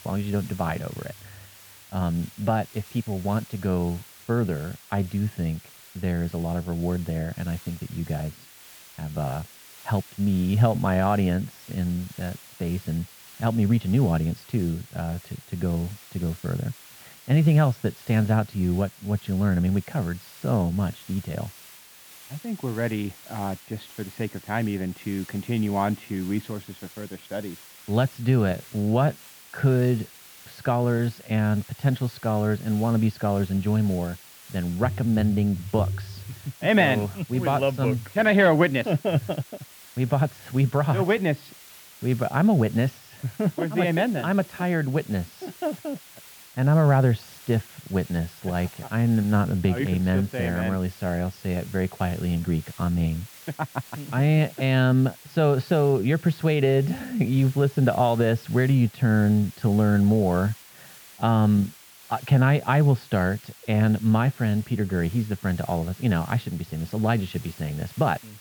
long as you don't divide over it. Um, but if people want to go further, I do think there is a lot of reward there, and I think that you guys have uh, helped me help my audience in that space and helped me reach a new audience too uh, to, to go to go further. Anything else that stands out to you? What what you learn? I mean, we covered so much detail. I think we're ready, uh, just for the sake of time, even to continue on to resources for further study. Let's do it. What could Scholars and potential scholars and wannabe scholars enjoy more than recommending books. Amen. We We bought some. Can I hear a witness? We bought. We brought a witness. We. I'm a witness. Where's the amen? Then I'm a tired witness. and i'm a rather stiff witness like i'm not a big oh, amen say amen. i'm really sorry i'll say it very quietly in greek amen i am so so you're persuaded you've listened to all this where do you turn to learn more um can i i will start and my friend peter gurry he's the friend to all of us you know i shouldn't be saying this elijah should be saying this but mm.